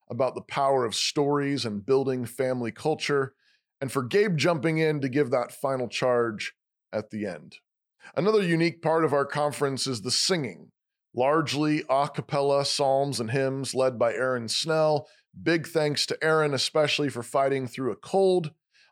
about the power of stories and building family culture, and for Gabe jumping in to give that final charge at the end. Another unique part of our conference is the singing, largely a cappella psalms and hymns led by Aaron Snell. Big thanks to Aaron, especially for fighting through a cold.